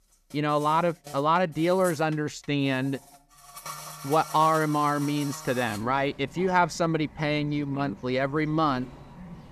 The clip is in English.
You know, a lot of a lot of dealers understand what RMR means to them, right? If you have somebody paying you monthly every month.